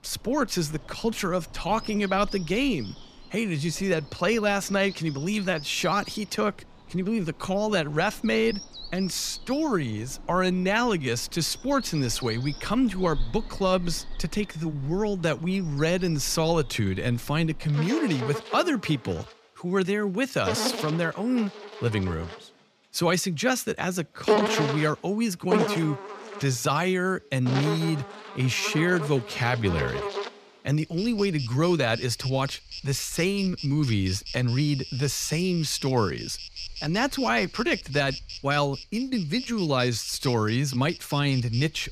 sports is the culture of talking about the game. Hey, did you see that play last night? Can you believe that shot he took? Can you believe the call that ref made? and stories are analogous to sports in this way we come to our book clubs to take the world that we read in solitude and find a community with other people who are there with us from their own living rooms so i suggest that as a culture we are always going to desire and need a shared vocabulary and the only way to grow that is to watch the same movies and read the same stories and that's why i predict that while individualized stories might find niche